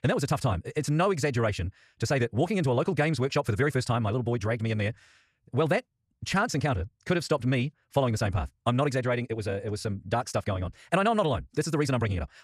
And that was a tough time. It's no exaggeration to say that walking into a local games workshop for the very first time, my little boy dragged me in there. Well, that chance encounter could have stopped me following the same path. I'm not exaggerating. It was a, it was some dark stuff going on. And I know I'm not alone. This is the reason I'm bringing it up.